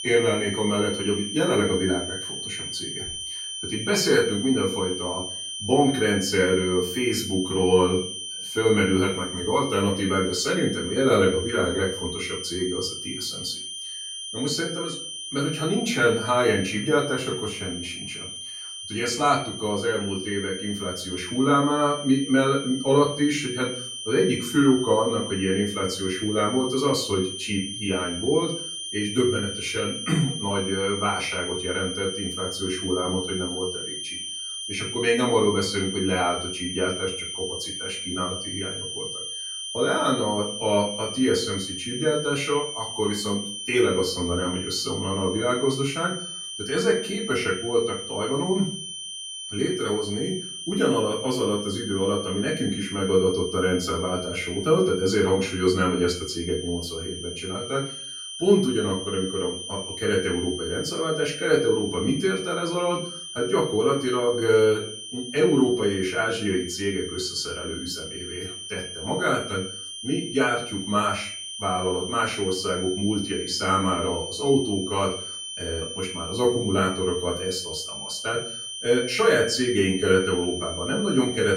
érvelnék amellett, hogy a, jelenleg a világ legfontosabb cége. Tehát itt beszélhetünk mindenfajta bankrendszerről, Facebookról, fölmerülhetnek még alternatívák, de szerintem jelenleg a világ legfontosabb cége az a TSMC. Na most szerintem ez, mert hogyha nincsen high-end akkor semmi sincsen. Hát, ezt láttuk az elmúlt évek inflációs hullámá mi, mell- alatt is, hogy hát az egyik fő oka annak, hogy ilyen inflációs hullám volt, az az, hogy csíp hiány volt, és döbbenetesen nagy válságot jelentett inflációs hullámot, hogy nem volt elég csíp. És akkor még nem arról beszélünk, hogy leállt a csípgyártás, csak kapacitás kínálati hiányok voltak. Ha leállna a, a, a TSMC csípgyártása, akkor viszont tényleg azt mondanám, hogy összeomlana a világgazdaság, tehát ezek képesek voltak Tajvanon létrehozni, ugyanaz alatt az idő alatt, ami nekünk is megadatott a rendszerváltás óta. Tehát ezért hangsúlyoznám, hogy ezt a céget 87-ben csinálták, pont ugyanakkor, amikor a, a, a kelet-európai rendszerváltás. Kelet-európa mit ért el ez alatt? Hát gyakorlatilag európai és ázsiai cégek összeszerelő üzemévé tette magát. Tehát mi gyártjuk más vállalat, más országok múltjai számára az autókat most már az akkumulátorokat, ezt, azt, azt. Tehát e, saját cégeink Kelet-Európában nem nagyon